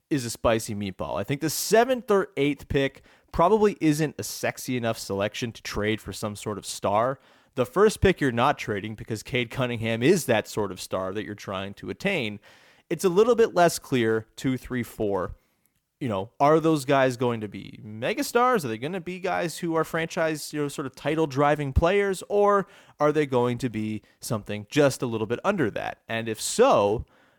is a spicy meatball. I think the seventh or eighth pick probably isn't a sexy enough selection to trade for some sort of star. The first pick you're not trading because Cade Cunningham is that sort of star that you're trying to attain. It's a little bit less clear two, three, four. You know, are those guys going to be megastars? Are they going to be guys who are franchise, you know, sort of title driving players? Or are they going to be something just a little bit under that? And if so,